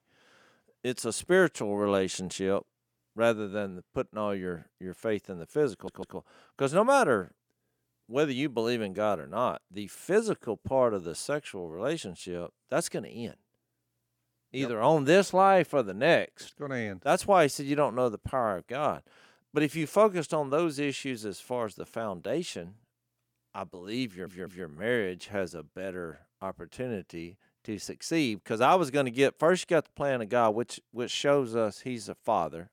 It's a spiritual relationship rather than putting all your your faith in the physical because no matter whether you believe in God or not, the physical part of the sexual relationship that's going to end either yep. on this life or the next, going end. That's why he said you don't know the power of God. But if you focused on those issues as far as the foundation, I believe your marriage has a better opportunity to succeed because I was going to get first you got the plan of God which which shows us he's a father.